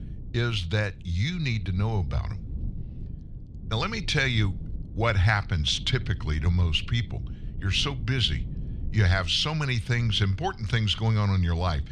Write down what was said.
is that you need to know about them. Now, let me tell you what happens typically to most people. You're so busy. You have so many things, important things going on in your life.